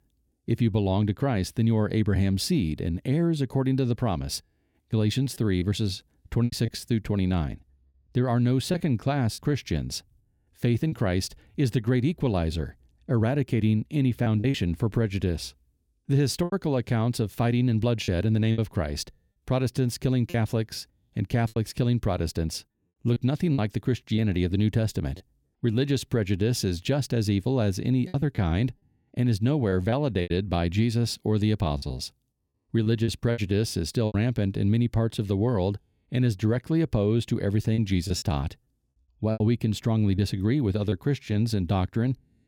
If you belong to Christ, then you are Abraham's seed and heirs according to the promise. Galatians 3 verses 26 through 29. There are no second-class Christians. Faith in Christ is the great equalizer, eradicating any foundation for prejudice. The historical accounts of fighting and bloodshed in the name of Christ—Protestants killing Catholics and Catholics killing Protestants—look nothing like the Christianity of the New Testament. Religious prejudice is just as evil as any other kind and is nowhere validated by Jesus or the apostles. Religious prejudice is still rampant in many parts of the world and is directly opposed to everything Jesus taught. While we can strongly disagree with other Christians in doctrine